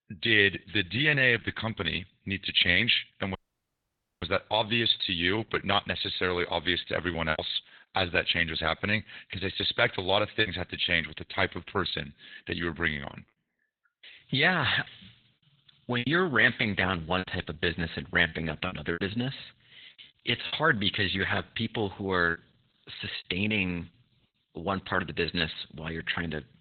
Did the DNA of the company need to change? And was that obvious to you, but not necessarily obvious to everyone else as that change was happening? Because I suspect a lot of things had to change with the type of person that you were bringing on. Yeah. When you're ramping down one type of business and ramping up another business, it's hard because you have people who are sustaining one part of the business while you're trying to